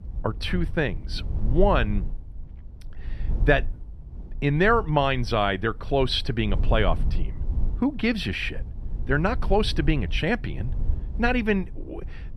are two things. One, that in their mind's eye, they're close to being a playoff team. Who gives a shit? They're not close to being a champion. Not even,